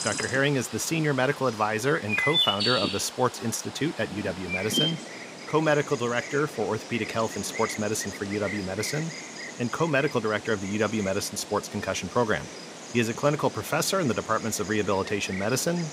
Dr. Herring is the senior medical advisor and co-founder of the Sports Institute at UW Medicine, co-medical director for orthopedic health and sports medicine for UW Medicine, and co-medical director of the UW Medicine Sports Concussion Program. He is a clinical professor in the departments of rehabilitation medicine,